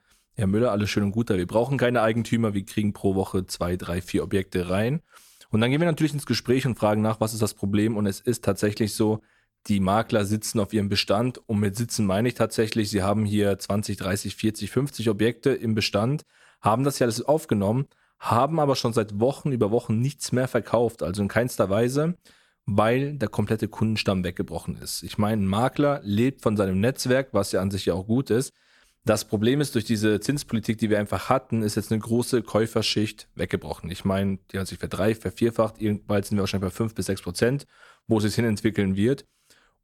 Herr ja, Müller, alles schön und gut aber Wir brauchen keine Eigentümer. Wir kriegen pro Woche zwei, drei, vier Objekte rein. Und dann gehen wir natürlich ins Gespräch und fragen nach, was ist das Problem. Und es ist tatsächlich so, die Makler sitzen auf ihrem Bestand. Und mit sitzen meine ich tatsächlich, sie haben hier 20, 30, 40, 50 Objekte im Bestand, haben das ja alles aufgenommen, haben aber schon seit Wochen über Wochen nichts mehr verkauft. Also in keinster Weise, weil der komplette Kundenstamm weggebrochen ist. Ich meine, ein Makler lebt von seinem Netzwerk, was ja an sich ja auch gut ist. Das Problem ist, durch diese Zinspolitik, die wir einfach hatten, ist jetzt eine große Käuferschicht weggebrochen. Ich meine, die hat sich verdreifacht, vervierfacht, irgendwann sind wir wahrscheinlich bei 5 bis 6 Prozent, wo es sich hin entwickeln wird